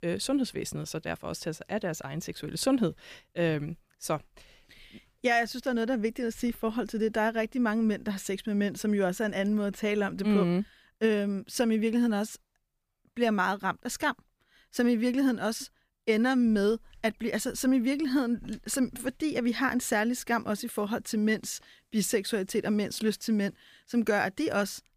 sundhedsvæsenet, så derfor også tager sig af deres egen seksuelle sundhed. Uh, så. Ja, jeg synes, der er noget, der er vigtigt at sige i forhold til det, der er rigtig mange mænd, der har sex med mænd, som jo også er en anden måde at tale om det mm. på, som i virkeligheden også bliver meget ramt af skam. Som i virkeligheden også ender med at blive altså som i virkeligheden som, fordi at vi har en særlig skam også i forhold til mænds bisexualitet og mænds lyst til mænd, som gør at det også